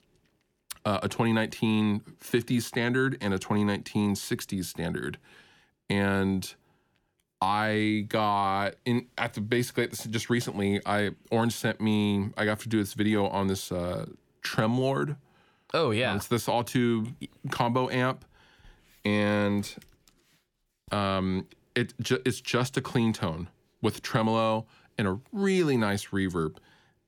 50s standard and a 2019 60s standard, and. I got in at the basically just recently. I Orange sent me. I got to do this video on this uh, Tremlord. Oh yeah, and it's this all tube combo amp, and um, it's ju- it's just a clean tone with tremolo and a really nice reverb.